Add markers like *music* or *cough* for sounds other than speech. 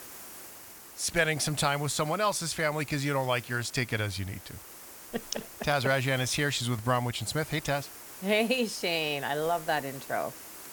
spending some time with someone else's family cuz you don't like yours ticket as you need to. *laughs* Taz Rajan is here, she's with Bromwich and Smith. Hey Taz. Hey Shane, I love that intro.